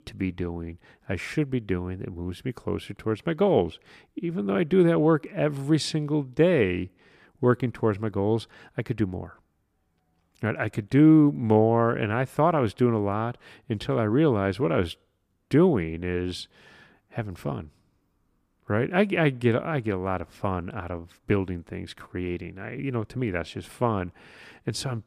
to be doing i should be doing that moves me closer towards my goals even though i do that work every single day working towards my goals i could do more right? i could do more and i thought i was doing a lot until i realized what i was doing is having fun right I, I get i get a lot of fun out of building things creating i you know to me that's just fun and so i'm